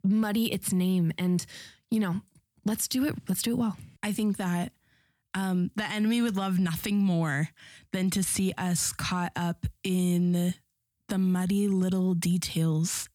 muddy its name. And, you know, let's do it. Let's do it well. I think that. Um, the enemy would love nothing more than to see us caught up in the muddy little details